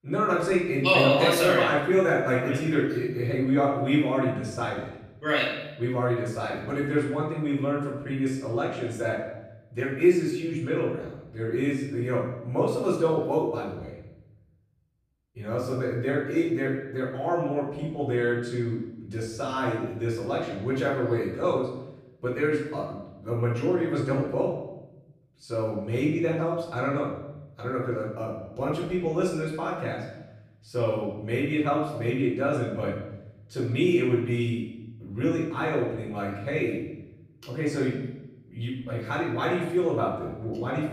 no no, no i'm saying in, oh, in okay, our sorry. circle i feel that like right. it's either it, it, hey we are we've already decided right we've already decided but if there's one thing we've learned from previous elections that there is this huge middle ground there is you know most of us don't vote by the way you know, so there there, there there are more people there to decide this election, whichever way it goes. But there's a the majority of us don't vote, so maybe that helps. I don't know. I don't know because a, a bunch of people listen to this podcast, so maybe it helps. Maybe it doesn't. But to me, it would be really eye opening. Like, hey, okay, so you, you like how do why do you feel about this? Why do you